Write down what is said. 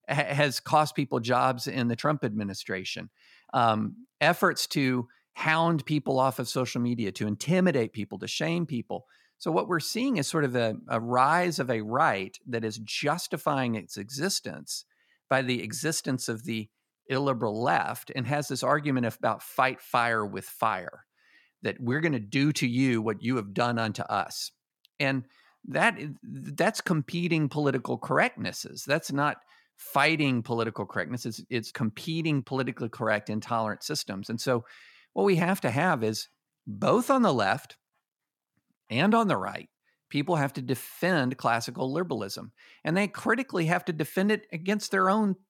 Has cost people jobs in the Trump administration. Um, efforts to hound people off of social media, to intimidate people, to shame people. So what we're seeing is sort of a, a rise of a right that is justifying its existence by the existence of the illiberal left, and has this argument about fight fire with fire, that we're going to do to you what you have done unto us, and that that's competing political correctnesses. That's not fighting political correctness is it's competing politically correct intolerant systems and so what we have to have is both on the left and on the right people have to defend classical liberalism and they critically have to defend it against their own